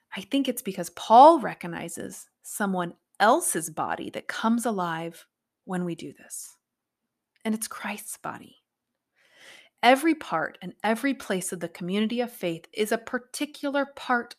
I think it's because Paul recognizes someone else's body that comes alive when we do this, and it's Christ's body. Every part and every place of the community of faith is a particular part